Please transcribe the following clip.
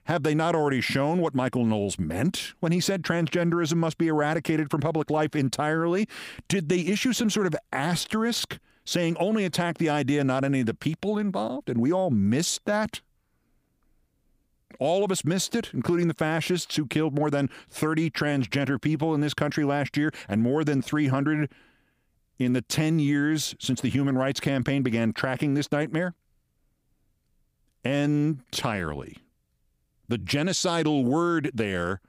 Have they not already shown what Michael Knowles meant when he said transgenderism must be eradicated from public life entirely? Did they issue some sort of asterisk saying only attack the idea, not any of the people involved? And we all missed that. All of us missed it, including the fascists who killed more than 30 transgender people in this country last year and more than 300. In the 10 years since the human rights campaign began tracking this nightmare? Entirely. The genocidal word there